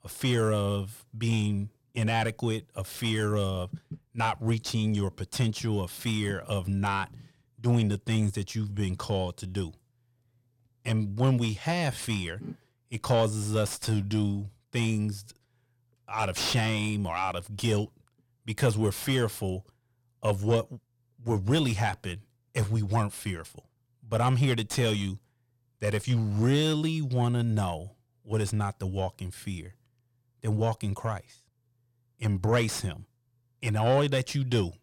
a fear of being inadequate, a fear of not reaching your potential, a fear of not doing the things that you've been called to do. And when we have fear, it causes us to do things out of shame or out of guilt because we're fearful of what will really happen. If we weren't fearful. But I'm here to tell you that if you really want to know what is not the walk in fear, then walk in Christ. Embrace Him in all that you do.